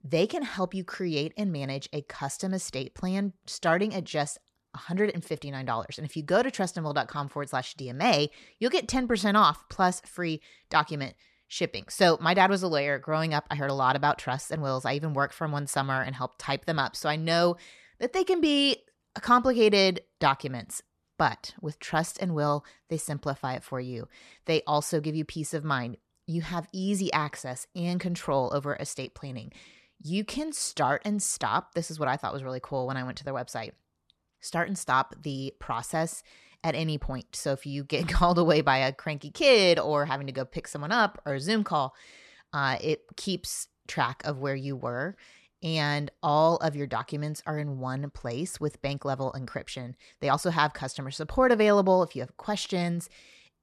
they can help you create and manage a custom estate plan starting at just $159 and if you go to trustandwill.com forward slash dma you'll get 10% off plus free document shipping so my dad was a lawyer growing up i heard a lot about trusts and wills i even worked for one summer and helped type them up so i know that they can be complicated documents but with trust and will, they simplify it for you. They also give you peace of mind. You have easy access and control over estate planning. You can start and stop. This is what I thought was really cool when I went to their website start and stop the process at any point. So if you get called away by a cranky kid or having to go pick someone up or a Zoom call, uh, it keeps track of where you were. And all of your documents are in one place with bank level encryption. They also have customer support available if you have questions.